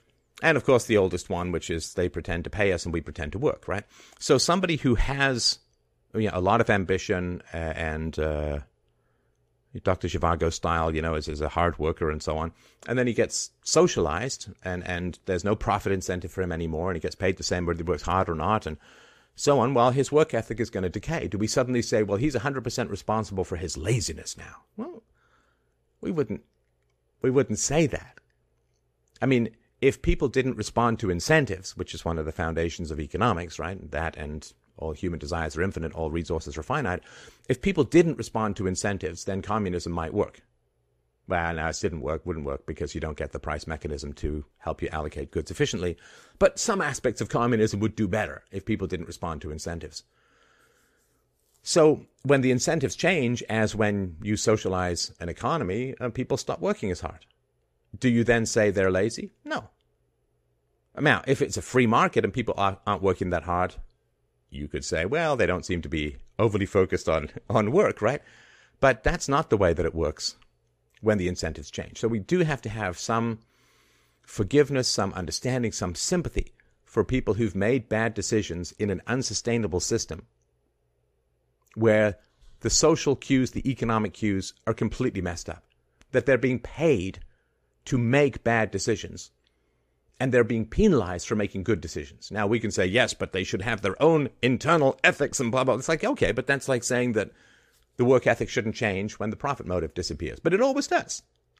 And of course, the oldest one, which is they pretend to pay us, and we pretend to work, right? So somebody who has you know, a lot of ambition and uh, Doctor Zhivago style, you know, is, is a hard worker and so on. And then he gets socialized, and and there's no profit incentive for him anymore, and he gets paid the same, whether he works hard or not, and so on. well, his work ethic is going to decay. Do we suddenly say, well, he's hundred percent responsible for his laziness now? Well, we wouldn't. We wouldn't say that. I mean. If people didn't respond to incentives, which is one of the foundations of economics, right, that and all human desires are infinite, all resources are finite, if people didn't respond to incentives, then communism might work. Well no, it didn't work, wouldn't work because you don't get the price mechanism to help you allocate goods efficiently. But some aspects of communism would do better if people didn't respond to incentives. So when the incentives change, as when you socialize an economy, and people stop working as hard. Do you then say they're lazy? No. Now, if it's a free market and people aren't working that hard, you could say, well, they don't seem to be overly focused on, on work, right? But that's not the way that it works when the incentives change. So we do have to have some forgiveness, some understanding, some sympathy for people who've made bad decisions in an unsustainable system where the social cues, the economic cues are completely messed up, that they're being paid. To make bad decisions, and they're being penalized for making good decisions. Now we can say yes, but they should have their own internal ethics and blah blah. It's like okay, but that's like saying that the work ethic shouldn't change when the profit motive disappears. But it always does,